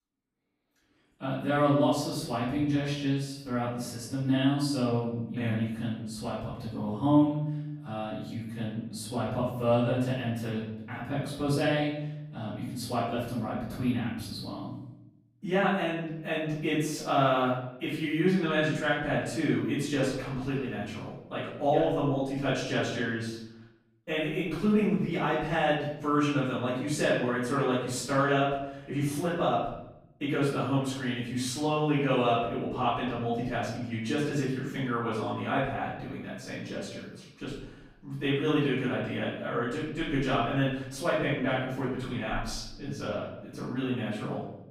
Uh, there are lots of swiping gestures throughout the system now. So you, know, you can swipe up to go home. Uh, you can swipe up further to enter app expose. Um, you can swipe left and right between apps as well. Yeah, and and it's uh, if you're using the magic trackpad too, it's just completely natural. Like all yeah. of the multi-touch gestures and including the iPad version of them, like you said, where it's sort of like you start up, if you flip up it goes to the home screen if you slowly go up it will pop into multitasking view just as if your finger was on the ipad doing that same gesture it's just they really did a good idea or did a good job and then swiping back and forth between apps is a it's a really natural